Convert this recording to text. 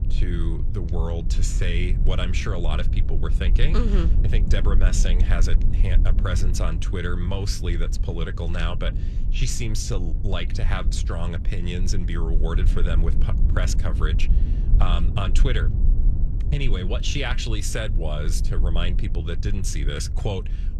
to the world to say what I'm sure a lot of people were thinking mm-hmm. I think Deborah messing has a a presence on Twitter mostly that's political now but she seems to like to have strong opinions and be rewarded for them with p- press coverage um, on Twitter anyway what she actually said was to remind people that didn't see this quote,